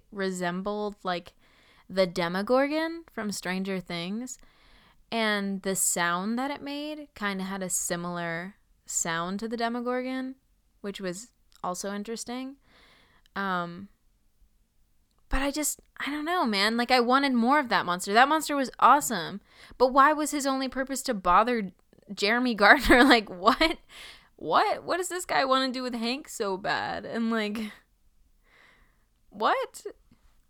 resembled like the Demogorgon from Stranger Things, and the sound that it made kind of had a similar sound to the Demogorgon, which was also interesting. Um but I just I don't know, man. Like I wanted more of that monster. That monster was awesome. But why was his only purpose to bother Jeremy Gardner like what? What? What does this guy want to do with Hank so bad? And like what?